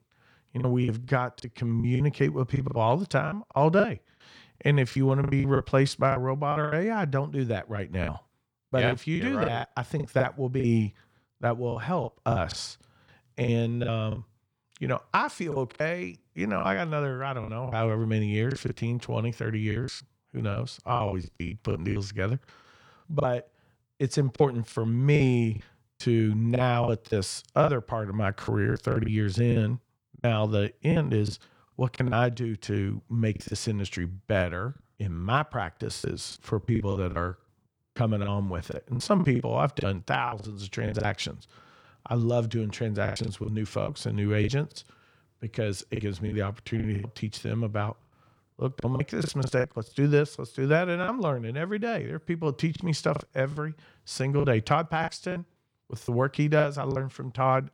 You know, we have got to communicate with people all the time, all day. And if you want to be replaced by a robot or AI, I don't do that right now. But yeah, if you do that, right. I think that will be, that will help us. And, um, you know, I feel okay. You know, I got another, I don't know, however many years, 15, 20, 30 years, who knows? I'll always be putting deals together. But it's important for me to now at this other part of my career, 30 years in, now the end is, what can i do to make this industry better in my practices for people that are coming on with it? and some people, i've done thousands of transactions. i love doing transactions with new folks and new agents because it gives me the opportunity to help teach them about, look, don't make this mistake. let's do this. let's do that. and i'm learning every day. there are people that teach me stuff every single day. todd paxton, with the work he does, i learn from todd